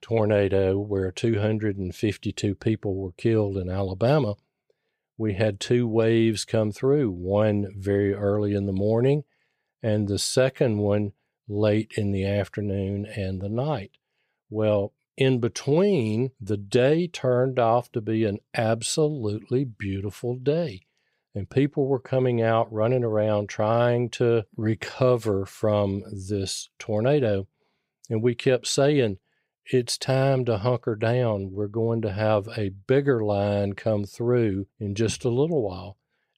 tornado where 252 people were killed in alabama we had two waves come through one very early in the morning and the second one late in the afternoon and the night well in between the day turned off to be an absolutely beautiful day and people were coming out running around trying to recover from this tornado and we kept saying it's time to hunker down we're going to have a bigger line come through in just a little while